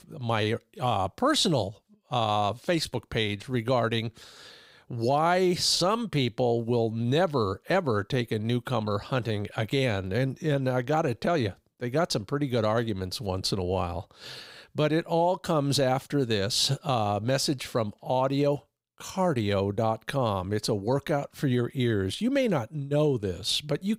my uh, personal uh, Facebook page regarding why some people will never, ever take a newcomer hunting again. and And I gotta tell you, they got some pretty good arguments once in a while. But it all comes after this. Uh, message from audiocardio.com. It's a workout for your ears. You may not know this, but you